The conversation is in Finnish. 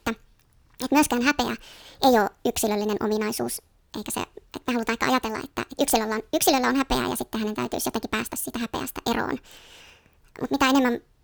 että myöskään häpeä ei ole yksilöllinen ominaisuus, eikä se. Et me halutaan ehkä ajatella, että yksilöllä on, yksilöllä on häpeää ja sitten hänen täytyisi jotenkin päästä siitä häpeästä eroon. Mutta mitä enemmän